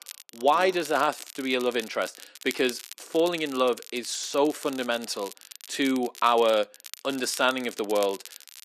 why yeah. does there have to be a love interest because falling in love is so fundamental to our understanding of the world